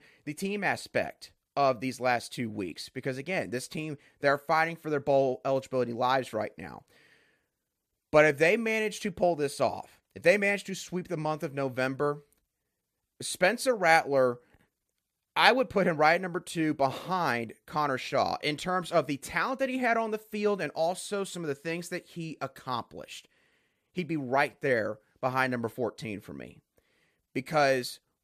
the team aspect. Of these last two weeks, because again, this team—they're fighting for their bowl eligibility lives right now. But if they manage to pull this off, if they manage to sweep the month of November, Spencer Rattler—I would put him right at number two behind Connor Shaw in terms of the talent that he had on the field and also some of the things that he accomplished. He'd be right there behind number fourteen for me, because